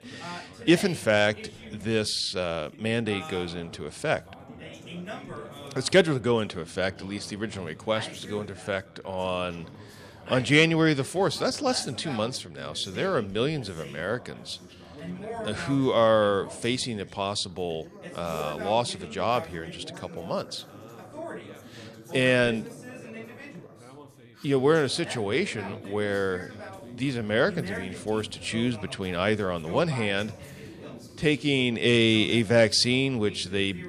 if in fact this uh, mandate goes into effect. It's scheduled to go into effect. At least the original request was to go into effect on. On January the fourth, so that's less than two months from now. So there are millions of Americans who are facing a possible uh, loss of a job here in just a couple months, and you know we're in a situation where these Americans are being forced to choose between either, on the one hand, taking a a vaccine which they